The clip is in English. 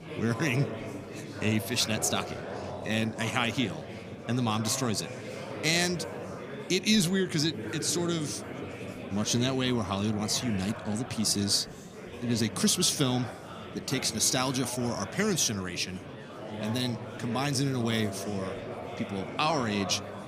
wearing a fishnet stocking and a high heel, and the mom destroys it. And it is weird because it, it's sort of much in that way where Hollywood wants to unite all the pieces it is a christmas film that takes nostalgia for our parents' generation and then combines it in a way for people of our age,